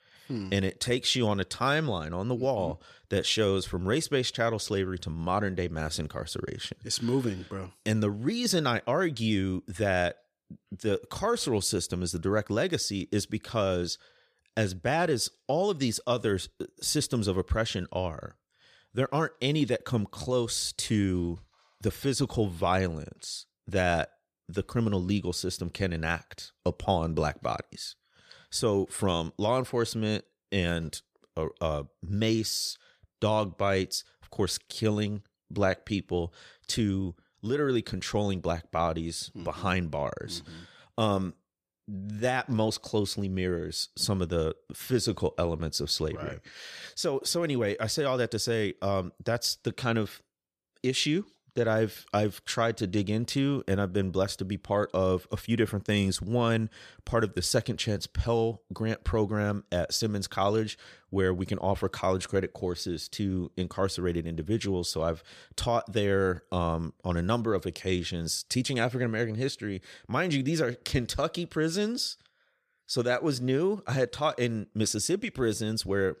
And it takes you on a timeline on the mm-hmm. wall that shows from race based chattel slavery to modern day mass incarceration. It's moving, bro. And the reason I argue that the carceral system is the direct legacy is because, as bad as all of these other systems of oppression are, there aren't any that come close to the physical violence that the criminal legal system can enact upon black bodies. So, from law enforcement and uh, uh, mace, dog bites, of course, killing black people to literally controlling black bodies mm-hmm. behind bars, mm-hmm. um, that most closely mirrors some of the physical elements of slavery. Right. So, so, anyway, I say all that to say um, that's the kind of issue. That I've I've tried to dig into and I've been blessed to be part of a few different things. One, part of the Second Chance Pell Grant program at Simmons College, where we can offer college credit courses to incarcerated individuals. So I've taught there um, on a number of occasions, teaching African American history. Mind you, these are Kentucky prisons. So that was new. I had taught in Mississippi prisons where